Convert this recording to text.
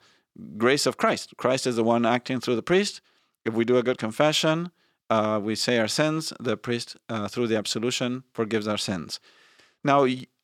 grace of Christ. Christ is the one acting through the priest. If we do a good confession, uh, we say our sins. The priest, uh, through the absolution, forgives our sins. Now,